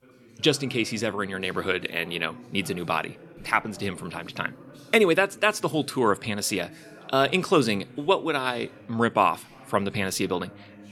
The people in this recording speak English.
Just in case he's ever in your neighborhood and you know needs a new body. It happens to him from time to time. Anyway, that's that's the whole tour of Panacea. Uh, in closing, what would I rip off from the Panacea building?